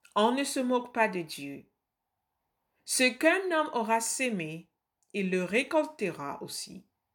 On ne se moque pas de Dieu. Ce qu'un homme aura s'aimé, il le récoltera aussi.